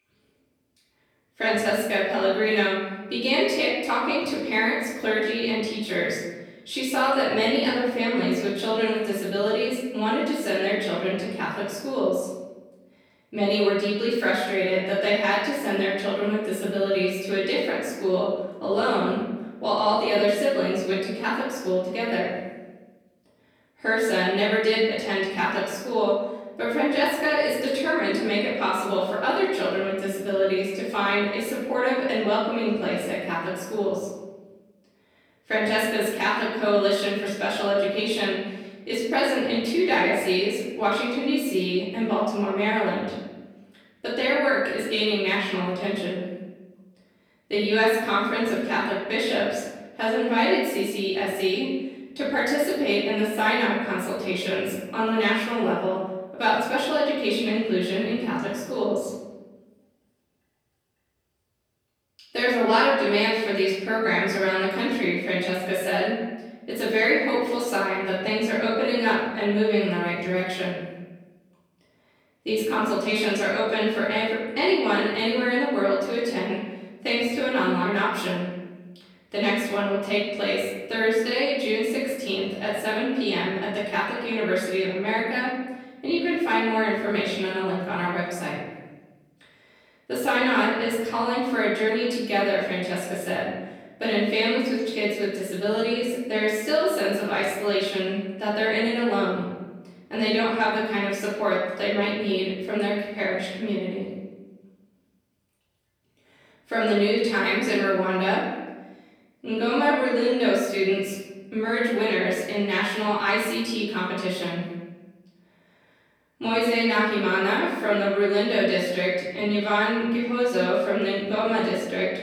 Francesca Pellegrino began ta- talking to parents, clergy, and teachers. She saw that many other families with children with disabilities wanted to send their children to Catholic schools. Many were deeply frustrated that they had to send their children with disabilities to a different school alone, while all the other siblings went to Catholic school together. Her son never did attend Catholic school, but Francesca is determined to make it possible for other children with disabilities to find a supportive and welcoming place at Catholic schools. Francesca's Catholic Coalition for Special Education is present in two dioceses Washington, D.C., and Baltimore, Maryland. But their work is gaining national attention. The U.S. Conference of Catholic Bishops has invited CCSE to participate in the Synod consultations on the national level about special education inclusion in Catholic schools. There's a lot of demand for these programs around the country, Francesca said. It's a very hopeful sign that things are opening up and moving in the right direction. These consultations are open for every, anyone anywhere in the world to attend, thanks to an online option. The next one will take place Thursday, June 16th at 7 p.m. at the Catholic University of America, and you can find more information on in a link on our website. The Synod is calling for a journey together, Francesca said, but in families with kids with disabilities, there is still a sense of isolation that they're in it alone and they don't have the kind of support that they might need from their parish community from the new times in rwanda ngoma rulindo students emerge winners in national ict competition moise nahimana from the rulindo district and yvan gihozo from the ngoma district